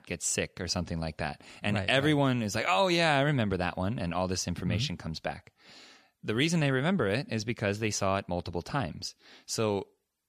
gets sick, or something like that, and right, everyone right. is like, "Oh, yeah, I remember that one," and all this information mm-hmm. comes back. The reason they remember it is because they saw it multiple times. So